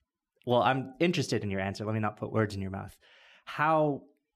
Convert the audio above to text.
Well, I'm interested in your answer. Let me not put words in your mouth. How